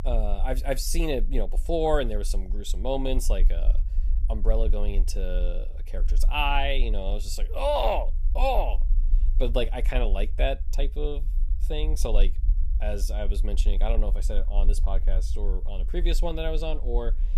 uh, I've I've seen it you know before and there were some gruesome moments like a umbrella going into a character's eye you know I was just like oh oh but like I kind of like that type of thing so like as I was mentioning I don't know if I said it on this podcast or on a previous one that I was on or